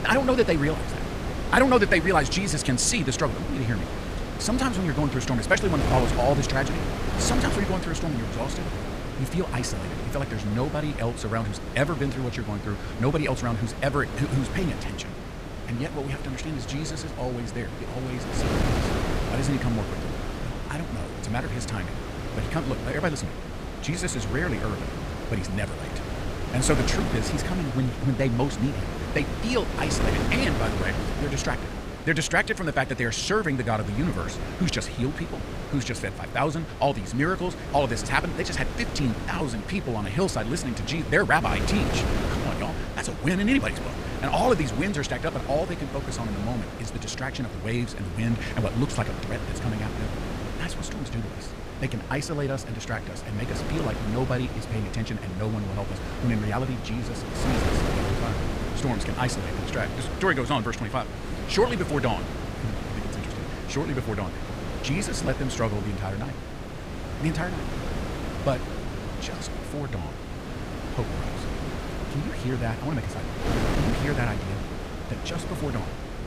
I don't know that they realize that. I don't know that they realize Jesus can see the struggle. I want you to hear me. Sometimes when you're going through a storm, especially one that follows all this tragedy, sometimes when you're going through a storm and you're exhausted, you feel isolated. You feel like there's nobody else around who's ever been through what you're going through, nobody else around who's ever who, who's paying attention. And yet what we have to understand is Jesus is always there. He always sees us. Why doesn't he come more quickly? Well, I don't know. It's a matter of his timing. But he comes, look, everybody listen to me. Jesus is rarely early, but he's never late. And so the truth is, he's coming when, he, when they most need him. They feel isolated. And by the way, they're distracted. They're distracted from the fact that they are serving the God of the universe who's just healed people who's just fed 5000 all these miracles all of this has happened they just had 15000 people on a hillside listening to G- their rabbi teach come on y'all that's a win in anybody's book and all of these wins are stacked up but all they can focus on in the moment is the distraction of the waves and the wind and what looks like a threat that's coming at them that's what storms do to us they can isolate us and distract us and make us feel like nobody is paying attention and no one will help us, when in reality, Jesus sees us the whole time. Storms can isolate and distract. The story goes on, verse 25. Shortly before dawn, I think it's interesting. Shortly before dawn, Jesus let them struggle the entire night. The entire night. But just before dawn, hope arrives. Can you hear that? I want to make a side point. Can you hear that idea that just before dawn,